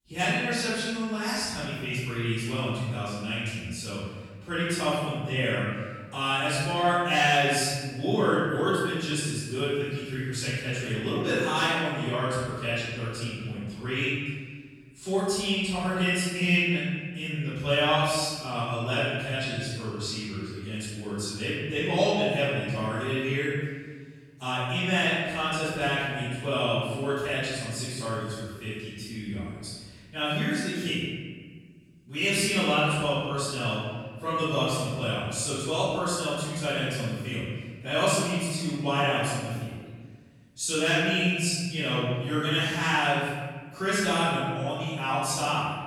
He had an interception the last time he faced Brady as well in 2019. So, pretty tough one there. Uh, as far as Ward, Ward's been just as good. 53% catch rate. A little bit high on the yards per catch at 13.3. 14 targets in in the playoffs. Uh, 11 catches for receivers against Ward. So they they've all been heavily targeted here. Uh, in that contest back in week 12 four catches on six targets for 52 yards now here's the key we have seen a lot of 12 personnel from the bucks in the playoffs so 12 personnel two tight ends on the field that also means two wideouts on the field so that means you know you're going to have chris godwin on the outside